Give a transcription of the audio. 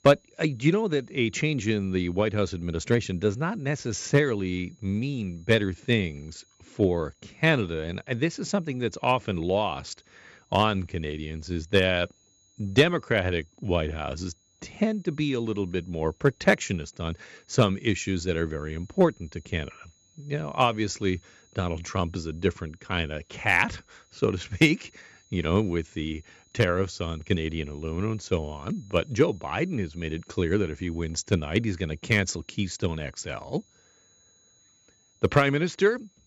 But do uh, you know that a change in the White House administration does not necessarily mean better things for Canada? And this is something that's often lost on Canadians is that democratic White Houses tend to be a little bit more protectionist on some issues that are very important to Canada. You know obviously, Donald Trump is a different kind of cat, so to speak. You know, with the tariffs on Canadian aluminum and so on. But Joe Biden has made it clear that if he wins tonight, he's going to cancel Keystone XL. The Prime Minister,